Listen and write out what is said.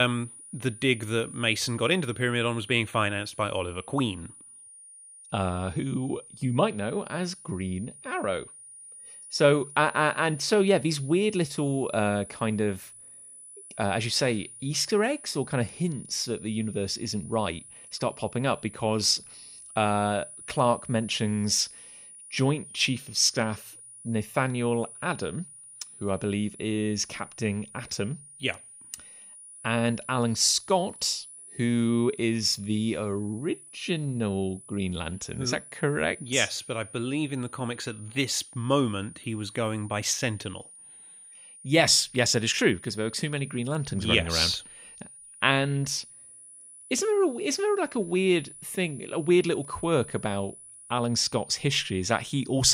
the dig that Mason got into the pyramid on was being financed by Oliver Queen, uh, who you might know as Green Arrow. So, uh, uh, and so, yeah, these weird little uh, kind of, uh, as you say, Easter eggs or kind of hints that the universe isn't right start popping up because uh, Clark mentions. Joint Chief of Staff Nathaniel Adam, who I believe is Captain Atom. Yeah. And Alan Scott, who is the original Green Lantern. Is that correct? Yes, but I believe in the comics at this moment he was going by Sentinel. Yes, yes, that is true, because there were too many Green Lanterns running yes. around. And isn't there, a, isn't there like a weird thing, a weird little quirk about... Alan Scott's history is that he